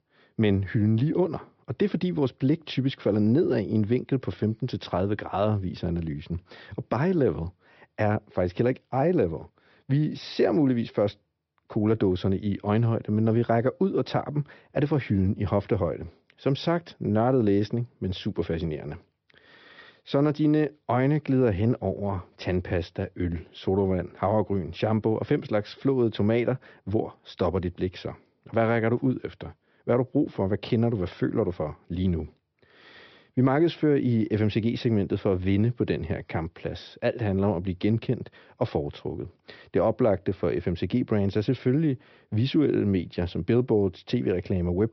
men hylden lige under. Og det er fordi vores blik typisk falder nedad i en vinkel på 15-30 grader, viser analysen. Og bylevel er faktisk heller ikke eye level. Vi ser muligvis først Kuladåserne i øjenhøjde, men når vi rækker ud og tager dem, er det fra hylden i hoftehøjde. Som sagt, nørdet læsning, men super fascinerende. Så når dine øjne glider hen over tandpasta, øl, sodavand, havregryn, shampoo og fem slags flåede tomater, hvor stopper dit blik så? Hvad rækker du ud efter? Hvad har du brug for? Hvad kender du? Hvad føler du for lige nu? Vi markedsfører i FMCG-segmentet for at vinde på den her kampplads. Alt handler om at blive genkendt og foretrukket. Det oplagte for FMCG-brands er selvfølgelig visuelle medier, som billboards, tv-reklamer,